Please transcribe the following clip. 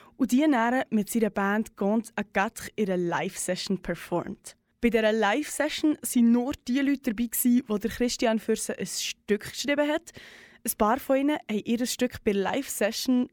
und die dann mit seiner Band Gond a Gad in einer Live-Session performt. Bei der Live-Session waren nur die Leute dabei, der Christian fürs ein Stück geschrieben hat. Ein paar von ihnen haben ihr Stück bei Live-Session